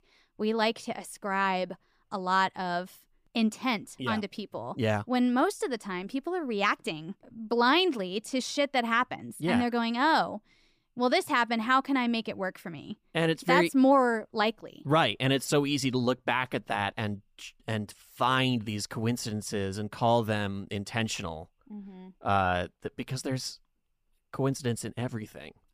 we like to ascribe a lot of intent yeah. onto people. Yeah. When most of the time people are reacting blindly to shit that happens yeah. and they're going, oh, well this happened how can i make it work for me and it's very that's more likely right and it's so easy to look back at that and and find these coincidences and call them intentional mm-hmm. uh that because there's coincidence in everything